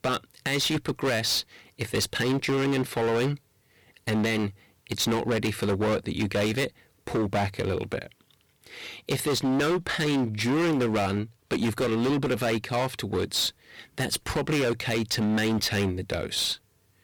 But as you progress, if there's pain during and following, and then it's not ready for the work that you gave it, pull back a little bit. If there's no pain during the run, but you've got a little bit of ache afterwards, that's probably okay to maintain the dose.